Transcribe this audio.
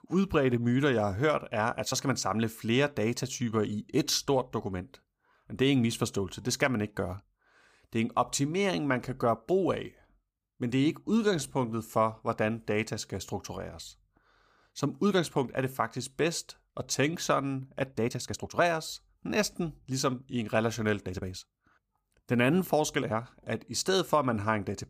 udbredte myter, jeg har hørt, er, at så skal man samle flere datatyper i et stort dokument. Men det er ingen misforståelse. Det skal man ikke gøre. Det er en optimering, man kan gøre brug af, men det er ikke udgangspunktet for, hvordan data skal struktureres. Som udgangspunkt er det faktisk bedst at tænke sådan, at data skal struktureres næsten ligesom i en relationel database. Den anden forskel er, at i stedet for at man har en